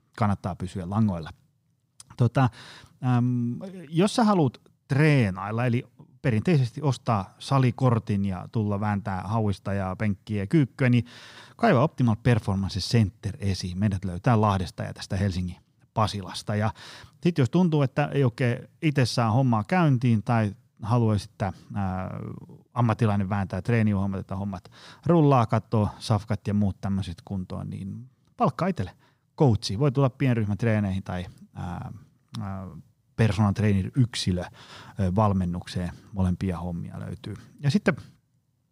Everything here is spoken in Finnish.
kannattaa pysyä langoilla. Tota, jos sä haluat treenailla, eli perinteisesti ostaa salikortin ja tulla vääntää hauista ja penkkiä ja kyykkyä, niin kaiva Optimal Performance Center esiin. Meidät löytää Lahdesta ja tästä Helsingin Pasilasta. Ja sitten jos tuntuu, että ei oikein itse saa hommaa käyntiin tai haluaisi, että ammattilainen ammatilainen vääntää treeniuhommat, että hommat rullaa, katsoo safkat ja muut tämmöiset kuntoon, niin palkkaa itselle. Coachi. Voi tulla pienryhmätreeneihin tai ää, ää, personal trainer yksilö valmennukseen molempia hommia löytyy. Ja sitten